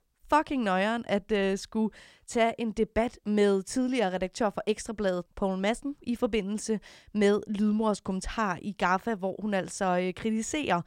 fucking nøjeren, at øh, skulle tage en debat med tidligere redaktør for Ekstrabladet, Paul Madsen, i forbindelse med Lydmors kommentar i GAFA, hvor hun altså øh, kritiserer